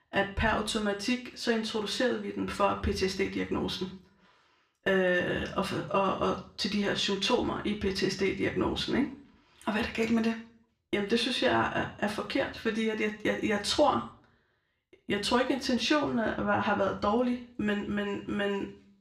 at per automatik så introducerede vi den for PTSD-diagnosen. Og og til de her symptomer i PTSD-diagnosen. Og hvad der galt med det? Jamen, det synes jeg er er forkert, fordi jeg jeg, jeg tror, jeg tror ikke, intentionen har været dårlig, men.